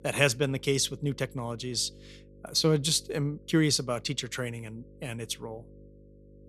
that has been the case with new technologies. Uh, so I just am curious about teacher training and and its role.